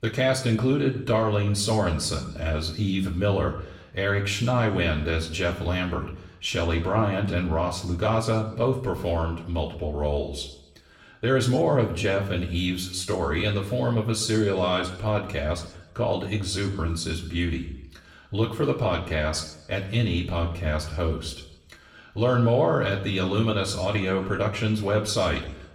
The cast included Darlene Sorensen as Eve Miller, Eric Schnewind as Jeff Lambert, Shelley Bryant and Ross Lugaza both performed multiple roles. There is more of Jeff and Eve's story in the form of a serialized podcast called Exuberance is Beauty. Look for the podcast at any podcast host. Learn more at the Illuminous Audio Productions website,